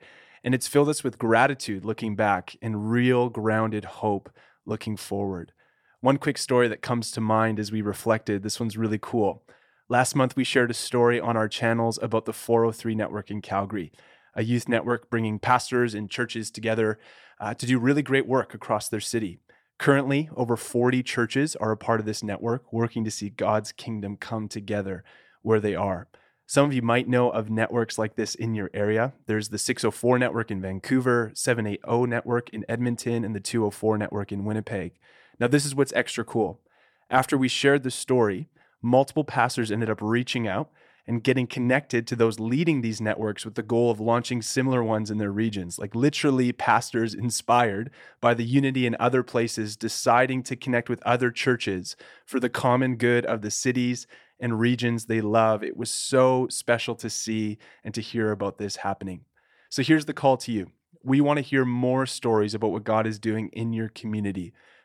And it's filled us with gratitude looking back and real grounded hope looking forward. One quick story that comes to mind as we reflected this one's really cool last month we shared a story on our channels about the 403 network in calgary a youth network bringing pastors and churches together uh, to do really great work across their city currently over 40 churches are a part of this network working to see god's kingdom come together where they are some of you might know of networks like this in your area there's the 604 network in vancouver 780 network in edmonton and the 204 network in winnipeg now this is what's extra cool after we shared the story Multiple pastors ended up reaching out and getting connected to those leading these networks with the goal of launching similar ones in their regions. Like literally, pastors inspired by the unity in other places, deciding to connect with other churches for the common good of the cities and regions they love. It was so special to see and to hear about this happening. So, here's the call to you we want to hear more stories about what God is doing in your community.